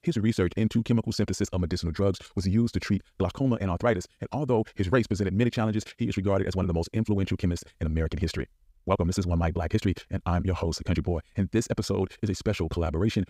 His research into chemical synthesis of medicinal drugs was used to treat glaucoma and arthritis. And although his race presented many challenges, he is regarded as one of the most influential chemists in American history. Welcome. This is One Mike Black History, and I'm your host, Country Boy. And this episode is a special collaboration